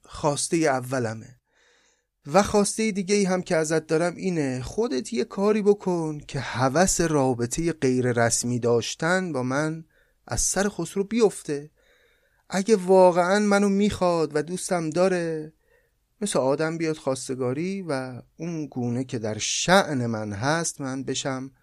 خواسته اولمه و خواسته دیگه ای هم که ازت دارم اینه خودت یه کاری بکن که حوث رابطه غیر رسمی داشتن با من از سر خسرو بیفته اگه واقعا منو میخواد و دوستم داره مثل آدم بیاد خواستگاری و اون گونه که در شعن من هست من بشم